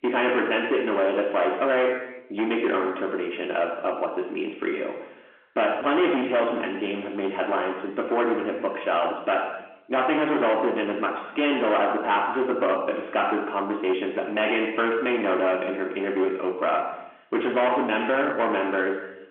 he kind of presents it in a way that's like all right you make your own interpretation of of what this means for you but plenty of details from endgame have made headlines since before it even hit bookshelves but Nothing has resulted in as much scandal as the passage of the book that discusses conversations that Meghan first made note of in her interview with Oprah, which involved a member or members